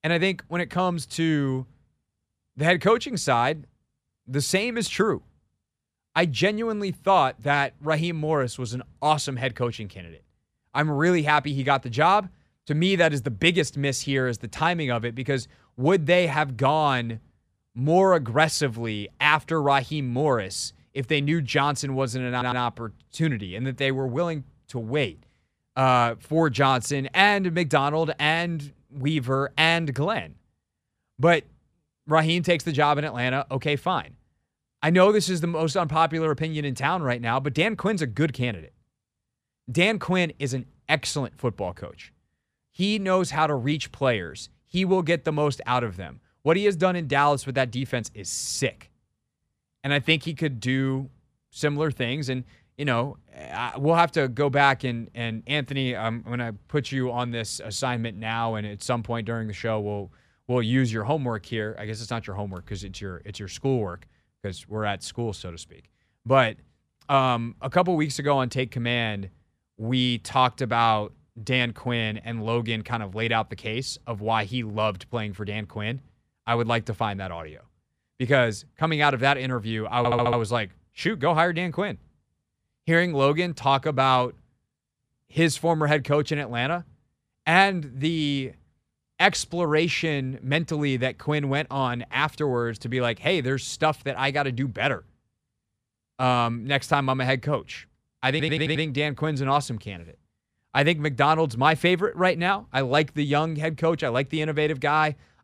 and i think when it comes to the head coaching side the same is true i genuinely thought that raheem morris was an awesome head coaching candidate i'm really happy he got the job to me that is the biggest miss here is the timing of it because would they have gone more aggressively after raheem morris if they knew johnson wasn't an opportunity and that they were willing to wait uh, for johnson and mcdonald and weaver and glenn but raheem takes the job in atlanta okay fine I know this is the most unpopular opinion in town right now, but Dan Quinn's a good candidate. Dan Quinn is an excellent football coach. He knows how to reach players. He will get the most out of them. What he has done in Dallas with that defense is sick, and I think he could do similar things. And you know, I, we'll have to go back and and Anthony, I'm going to put you on this assignment now, and at some point during the show, we'll we'll use your homework here. I guess it's not your homework because it's your it's your schoolwork because we're at school so to speak but um, a couple weeks ago on take command we talked about dan quinn and logan kind of laid out the case of why he loved playing for dan quinn i would like to find that audio because coming out of that interview i was like shoot go hire dan quinn hearing logan talk about his former head coach in atlanta and the Exploration mentally that Quinn went on afterwards to be like, hey, there's stuff that I got to do better um, next time I'm a head coach. I think Dan Quinn's an awesome candidate. I think McDonald's my favorite right now. I like the young head coach, I like the innovative guy.